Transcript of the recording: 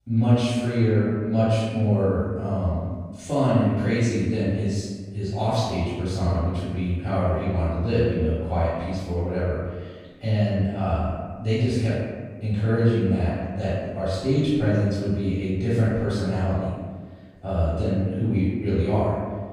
much freer, much more um, fun and crazy than his his offstage persona, which would be however he wanted to live, you know, quiet, peaceful or whatever. And uh, they just kept encouraging that that our stage presence would be a different personality, uh, than who we really are.